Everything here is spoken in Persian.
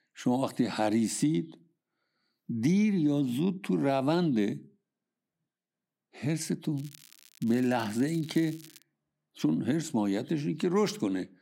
شما وقتی حریسید دیر یا زود تو روند هرستون به لحظه اینکه چون حرس که, که رشد کنه